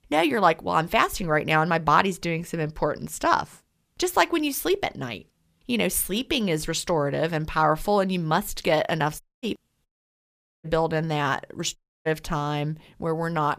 Now you're like, well, I'm fasting right now and my body's doing some important stuff, just like when you sleep at night you know sleeping is restorative and powerful and you must get enough sleep to build in that restorative time where we're not